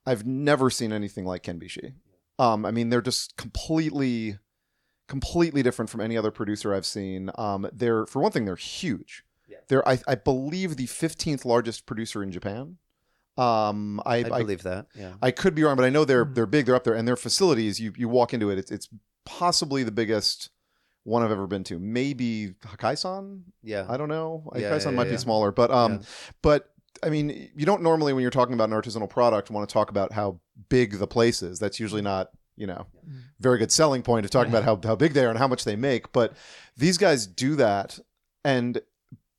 i've never seen anything like kenbishi um i mean they're just completely completely different from any other producer i've seen um, they're for one thing they're huge they're I, I believe the 15th largest producer in japan um I, I believe that yeah i could be wrong but i know they're they're big they're up there and their facilities you you walk into it it's, it's possibly the biggest one i've ever been to maybe Hakaisan? yeah i don't know yeah, Hakaisan yeah, yeah, might yeah. be smaller but um yeah. but i mean you don't normally when you're talking about an artisanal product want to talk about how big the place is that's usually not you know very good selling point to talk yeah. about how how big they are and how much they make but these guys do that and